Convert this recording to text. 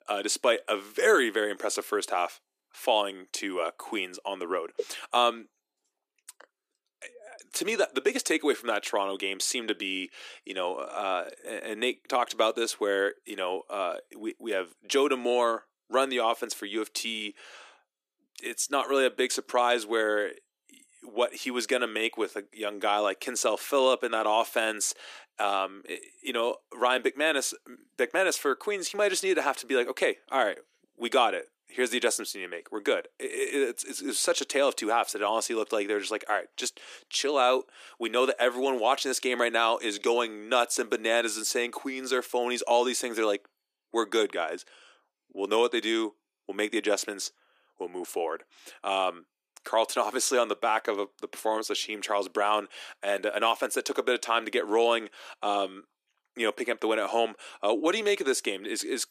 uh, despite a very, very impressive first half, falling to uh, Queens on the road. Um, to me, that the biggest takeaway from that Toronto game seemed to be, you know, uh, and Nate talked about this, where, you know, uh, we, we have Joe DeMore run the offense for UFT. Of it's not really a big surprise where what he was going to make with a young guy like Kinsell Phillip in that offense. Um, you know, Ryan McManus, McManus for Queens, he might just need to have to be like, okay, all right, we got it. Here's the adjustments you need to make. We're good. It, it, it's, it's, it's such a tale of two halves that it honestly looked like they're just like, all right, just chill out. We know that everyone watching this game right now is going nuts and bananas and saying Queens are phonies. All these things. They're like, we're good guys. We'll know what they do. We'll make the adjustments. We'll move forward. Um, Carlton obviously on the back of a, the performance of team, Charles Brown and an offense that took a bit of time to get rolling, um, you know, picking up the win at home. Uh, what do you make of this game? Is is